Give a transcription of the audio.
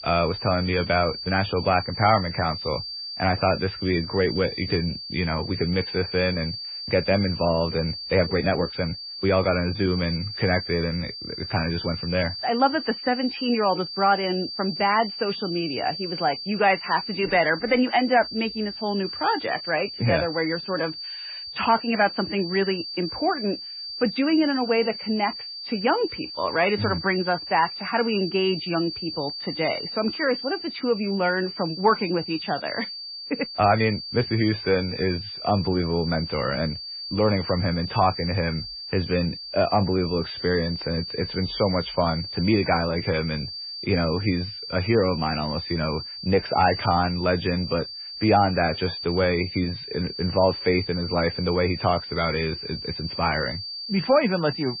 uh, was telling me about the National Black Empowerment Council. And I thought this could be a great way. You can, you know, we could mix this in and get them involved, and they have great networks. And we all got on Zoom and connected, and it, it kind of just went from there. I love that the seventeen-year-old was brought in from bad social media. He was like, "You guys have to do better." But then you ended up making this whole new project, right? Together, yeah. where you're sort of talking about something really important. But doing it in a way that connects to young people, right? It mm-hmm. sort of brings us back to how do we engage young people today. So I'm curious, what have the two of you learned from working with each other? uh, I mean, Mr. Houston is unbelievable mentor, and learning from him and talking to him has been an unbelievable experience. And it's it's been so much fun to meet a guy like him, and you know, he's a hero of mine almost. You know, Nick's icon, legend, but. Beyond that, just the way he's involved faith in his life and the way he talks about it, is, it's inspiring. Before I even let you